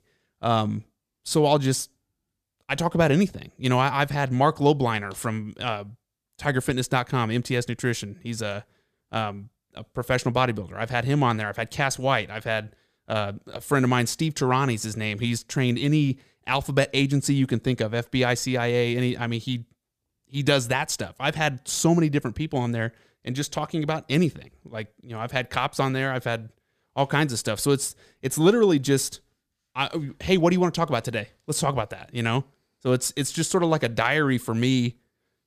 Um, So I'll just, I talk about anything. You know, I, I've had Mark Loebliner from uh, TigerFitness.com, MTS Nutrition. He's a um, a professional bodybuilder. I've had him on there. I've had Cass White. I've had uh, a friend of mine, Steve Tarani's his name. He's trained any alphabet agency you can think of, FBI, CIA, any, I mean, he, he does that stuff i've had so many different people on there and just talking about anything like you know i've had cops on there i've had all kinds of stuff so it's it's literally just I, hey what do you want to talk about today let's talk about that you know so it's it's just sort of like a diary for me